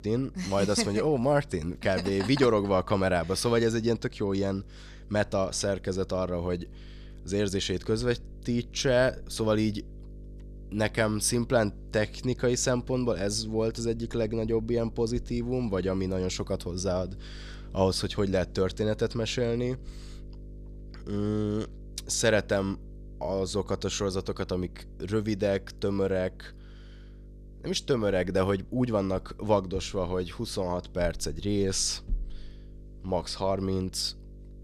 majd azt mondja, ó, oh, Martin, kb. vigyorogva a kamerába. Szóval hogy ez egy ilyen tök jó meta szerkezet arra, hogy az érzését közvetítse. Szóval így nekem szimplán technikai szempontból ez volt az egyik legnagyobb ilyen pozitívum, vagy ami nagyon sokat hozzáad ahhoz, hogy hogy lehet történetet mesélni. Szeretem azokat a sorozatokat, amik rövidek, tömörek, nem is tömörek, de hogy úgy vannak vagdosva, hogy 26 perc egy rész, max 30,